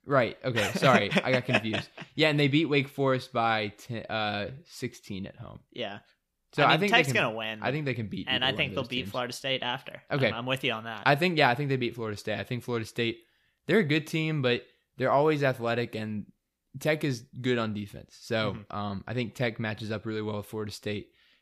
Right. Okay. Sorry. I got confused. yeah. And they beat Wake Forest by t- uh, 16 at home. Yeah. So I, mean, I think Tech's going to win. I think they can beat. And I think one of those they'll teams. beat Florida State after. Okay. I'm, I'm with you on that. I think, yeah, I think they beat Florida State. I think Florida State, they're a good team, but they're always athletic and Tech is good on defense. So mm-hmm. um, I think Tech matches up really well with Florida State.